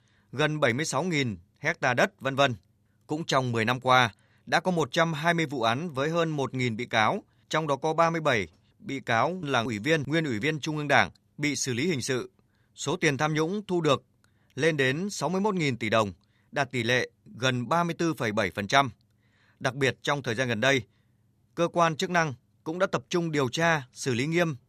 gần 76.000 hecta đất, vân vân. Cũng trong 10 năm qua, đã có 120 vụ án với hơn 1.000 bị cáo, trong đó có 37 bị cáo là ủy viên, nguyên ủy viên Trung ương Đảng, bị xử lý hình sự, số tiền tham nhũng thu được lên đến 61.000 tỷ đồng, đạt tỷ lệ gần 34,7%. Đặc biệt trong thời gian gần đây, cơ quan chức năng cũng đã tập trung điều tra, xử lý nghiêm